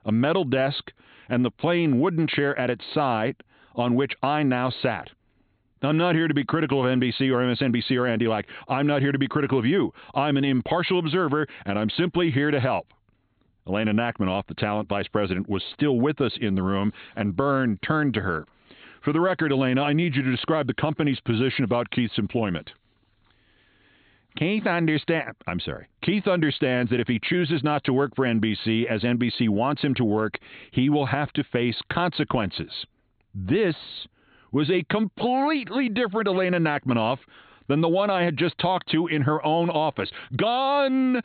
a metal desk, and the plain wooden chair at its side on which I now sat. I'm not here to be critical of NBC or MSNBC or Andy like, I'm not here to be critical of you. I'm an impartial observer, and I'm simply here to help. Elena Nakmanoff, the talent vice president, was still with us in the room, and Byrne turned to her. For the record, Elena, I need you to describe the company's position about Keith's employment. Keith understand I'm sorry. Keith understands that if he chooses not to work for NBC as NBC wants him to work, he will have to face consequences. This was a completely different Elena Nakmanoff than the one I had just talked to in her own office. Gone